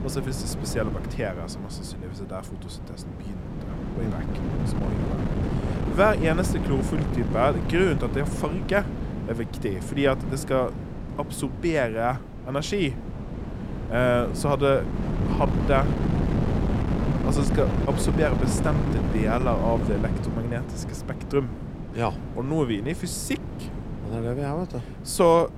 Og så finnes det spesielle bakterier som sannsynligvis er så der fotosyntesen begynte. Way back, som gjør det. Hver eneste klorofylltype Grunnen til at det har farge, er viktig. Fordi at det skal absorbere energi. Så hadde, hadde Altså, det skal absorbere bestemte deler av det elektromagnetiske spektrum. Ja. Og nå er vi inne i fysikk. Ja, det er det vi er vi du Så